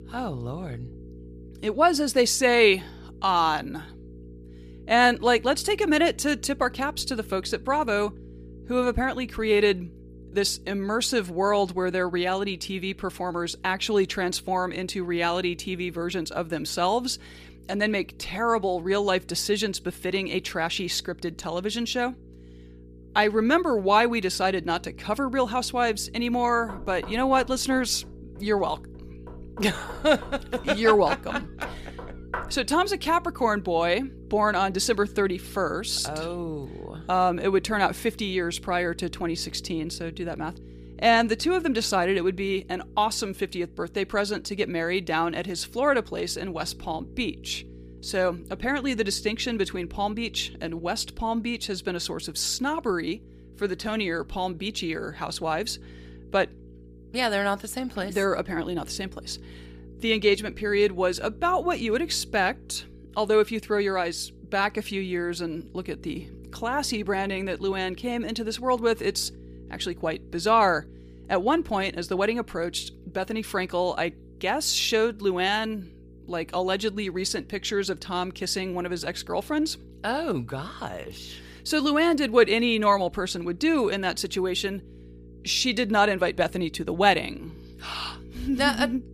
Oh, Lord. It was, as they say, on. And, like, let's take a minute to tip our caps to the folks at Bravo who have apparently created. This immersive world where their reality TV performers actually transform into reality TV versions of themselves and then make terrible real life decisions befitting a trashy scripted television show. I remember why we decided not to cover Real Housewives anymore, but you know what, listeners? You're welcome. You're welcome. So, Tom's a Capricorn boy born on December 31st. Oh. Um, it would turn out 50 years prior to 2016. So, do that math. And the two of them decided it would be an awesome 50th birthday present to get married down at his Florida place in West Palm Beach. So, apparently, the distinction between Palm Beach and West Palm Beach has been a source of snobbery for the Tonier, Palm Beachier housewives. But yeah, they're not the same place. They're apparently not the same place the engagement period was about what you would expect although if you throw your eyes back a few years and look at the classy branding that luann came into this world with it's actually quite bizarre at one point as the wedding approached bethany frankel i guess showed luann like allegedly recent pictures of tom kissing one of his ex-girlfriends oh gosh so luann did what any normal person would do in that situation she did not invite bethany to the wedding No, um,